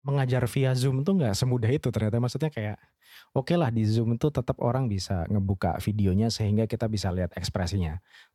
mengajar via zoom tuh nggak semudah itu ternyata maksudnya kayak oke okay lah di zoom tuh tetap orang bisa ngebuka videonya sehingga kita bisa lihat ekspresinya